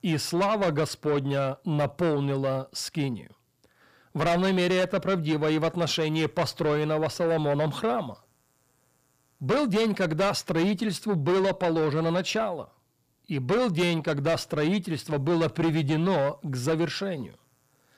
и слава Господня наполнила скинию. В равной мере это правдиво и в отношении построенного Соломоном храма. Был день, когда строительству было положено начало, и был день, когда строительство было приведено к завершению.